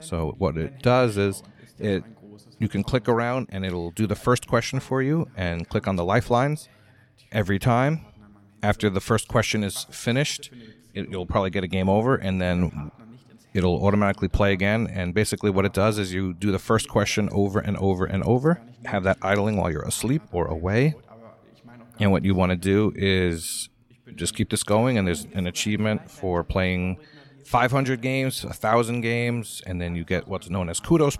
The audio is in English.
So what it does is it—you can click around, and it'll do the first question for you, and click on the lifelines every time after the first question is finished. It, you'll probably get a game over and then it'll automatically play again and basically what it does is you do the first question over and over and over have that idling while you're asleep or away and what you want to do is just keep this going and there's an achievement for playing 500 games a thousand games and then you get what's known as kudos